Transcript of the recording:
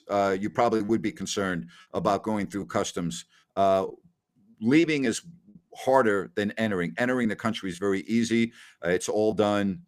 you probably would be concerned about going through customs. Uh, leaving is harder than entering. Entering the country is very easy. Uh, it's all done